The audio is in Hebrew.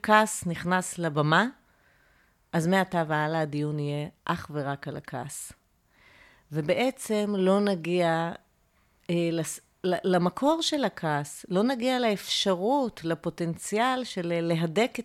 נכנס לבמה, אז מעתה והלאה הדיון יהיה אך ורק על הכעס. ובעצם לא נגיע אה, לס, ל, למקור של הכעס, לא נגיע לאפשרות, לפוטנציאל של להדק